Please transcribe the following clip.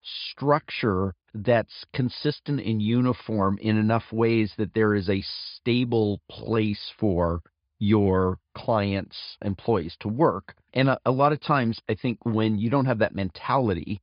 structure that's consistent and uniform in enough ways that there is a stable place for your clients employees to work and a, a lot of times i think when you don't have that mentality